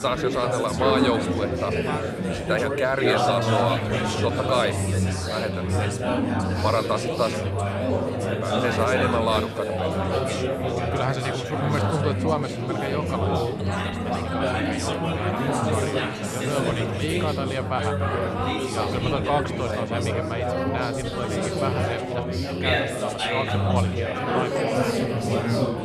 taas jos ajatellaan maajoukkuetta ja sitä ihan kärjen tasoa, niin totta kai vähentäminen parantaa sitten taas, he, he, saa enemmän laadukkaita pelejä. Kyllähän se niin kuin, mun mielestä tuntuu, että Suomessa melkein joka laissa puhutaan tästä, että mikä olisi oikein joukkueen määrä sarjaa, että joko niitä on liikaa tai liian vähän. Ja kyllä mä toi 12 on se, minkä mä itsekin näen. Siinä tulee tietenkin vähän se, että pitäisi käytännössä pelata kaksi ja puoli kierrosta tai kolme kierrosta.